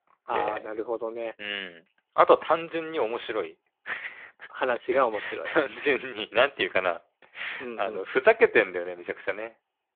。ああ、なるほどね、うん。あとは単純に面白い。話が面白い。単純に、何て言うかな、うんうんあの。ふざけてんだよね、めちゃくちゃねうん、う